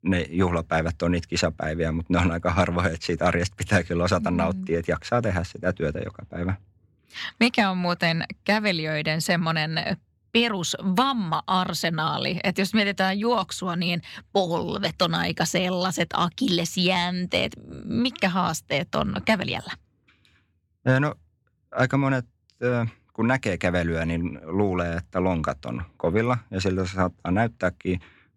ne juhlapäivät on niitä kisapäiviä, mutta ne on aika harvoja, että siitä arjesta pitää kyllä osata nauttia, että jaksaa tehdä sitä työtä joka päivä. Mikä on muuten kävelijöiden semmoinen perus vamma-arsenaali. Että jos mietitään juoksua, niin polvet on aika sellaiset, akillesjänteet. Mitkä haasteet on kävelijällä? No, aika monet, kun näkee kävelyä, niin luulee, että lonkat on kovilla ja siltä se saattaa näyttääkin.